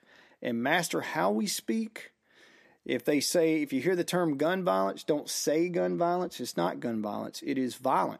and master how we speak, if they say if you hear the term gun violence, don't say gun violence. It's not gun violence. It is